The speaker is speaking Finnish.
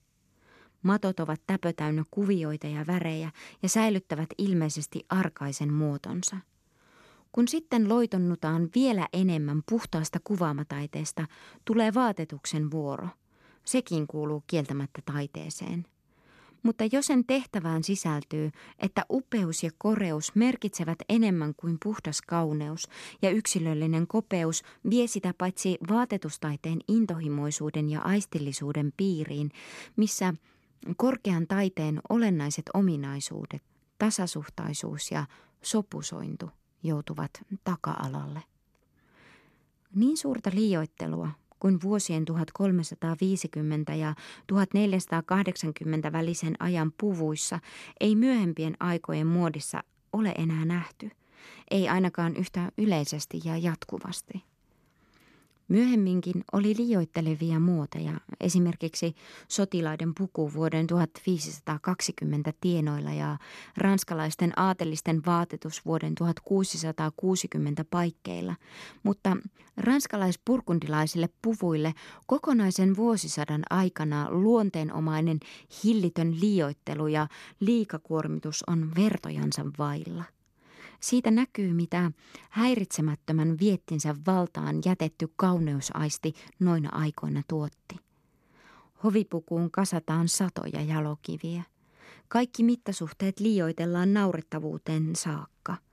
Matot ovat täpötäynnä kuvioita ja värejä ja säilyttävät ilmeisesti arkaisen muotonsa. Kun sitten loitonnutaan vielä enemmän puhtaasta kuvaamataiteesta, tulee vaatetuksen vuoro. Sekin kuuluu kieltämättä taiteeseen. Mutta jos sen tehtävään sisältyy, että upeus ja koreus merkitsevät enemmän kuin puhdas kauneus, ja yksilöllinen kopeus vie sitä paitsi vaatetustaiteen intohimoisuuden ja aistillisuuden piiriin, missä korkean taiteen olennaiset ominaisuudet, tasasuhtaisuus ja sopusointu, joutuvat taka-alalle. Niin suurta liioittelua. Kun vuosien 1350 ja 1480 välisen ajan puvuissa ei myöhempien aikojen muodissa ole enää nähty ei ainakaan yhtä yleisesti ja jatkuvasti Myöhemminkin oli liioittelevia muotoja, esimerkiksi sotilaiden puku vuoden 1520 tienoilla ja ranskalaisten aatelisten vaatetus vuoden 1660 paikkeilla. Mutta ranskalaispurkuntilaisille puvuille kokonaisen vuosisadan aikana luonteenomainen hillitön liioittelu ja liikakuormitus on vertojansa vailla. Siitä näkyy, mitä häiritsemättömän viettinsä valtaan jätetty kauneusaisti noina aikoina tuotti. Hovipukuun kasataan satoja jalokiviä. Kaikki mittasuhteet liioitellaan naurettavuuteen saakka.